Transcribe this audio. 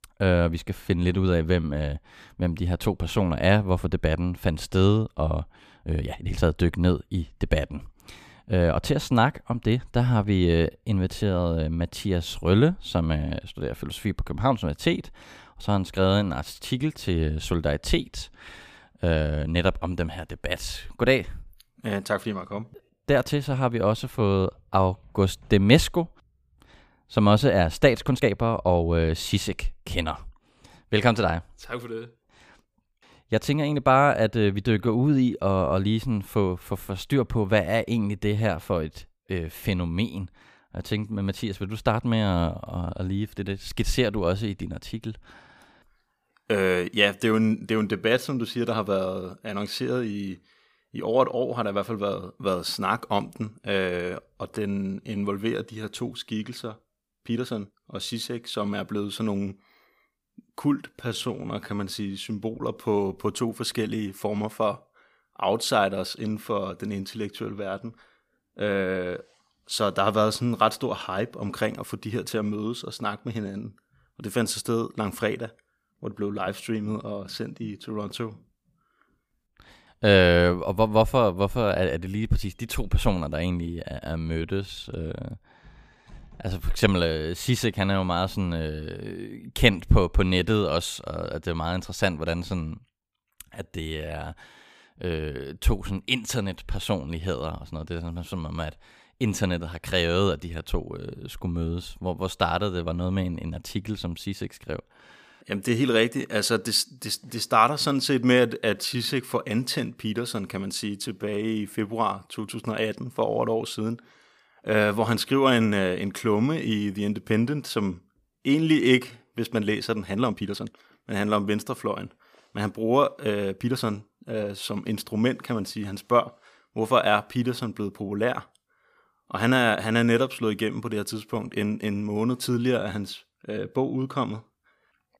og uh, vi skal finde lidt ud af, hvem, uh, hvem de her to personer er, hvorfor debatten fandt sted, og uh, ja, i det hele taget dykke ned i debatten. Uh, og til at snakke om det, der har vi uh, inviteret uh, Mathias Rølle, som uh, studerer filosofi på Københavns Universitet, og så har han skrevet en artikel til Solidaritet uh, netop om den her debat. Goddag. Ja, tak fordi jeg måtte komme dertil så har vi også fået August Demesco som også er statskundskaber og øh, sisek kender. Velkommen til dig. Tak for det. Jeg tænker egentlig bare at øh, vi dykker ud i og, og lige sådan få, få forstyr på hvad er egentlig det her for et øh, fænomen. Og jeg tænkte med Mathias, vil du starte med at at, at lige det, det skitserer du også i din artikel. Øh, ja, det er, en, det er jo en debat som du siger, der har været annonceret i i over et år har der i hvert fald været, været snak om den, øh, og den involverer de her to skikkelser, Peterson og Sisek, som er blevet sådan nogle kultpersoner, kan man sige, symboler på, på to forskellige former for outsiders inden for den intellektuelle verden. Øh, så der har været sådan en ret stor hype omkring at få de her til at mødes og snakke med hinanden, og det fandt sig sted langt fredag, hvor det blev livestreamet og sendt i Toronto. Øh, og hvor, hvorfor hvorfor er, er det lige præcis de to personer der egentlig er, er mødtes? Øh, altså for eksempel Sisek, han er jo meget sådan, øh, kendt på på nettet også og det er meget interessant hvordan sådan at det er øh, to sådan internetpersonligheder og sådan noget det er sådan som om, at internettet har krævet at de her to øh, skulle mødes hvor hvor startede det var noget med en, en artikel som Sisik skrev Jamen, det er helt rigtigt, altså det, det, det starter sådan set med, at, at Tisik får antændt Peterson, kan man sige, tilbage i februar 2018, for over et år siden, øh, hvor han skriver en, øh, en klumme i The Independent, som egentlig ikke, hvis man læser den, handler om Peterson, men handler om venstrefløjen. Men han bruger øh, Peterson øh, som instrument, kan man sige, han spørger, hvorfor er Peterson blevet populær? Og han er, han er netop slået igennem på det her tidspunkt, en, en måned tidligere af hans øh, bog udkommet